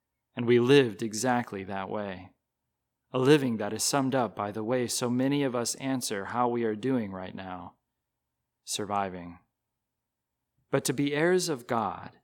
and we lived exactly that way a living that is summed up by the way so many of us answer how we are doing right now surviving but to be heirs of god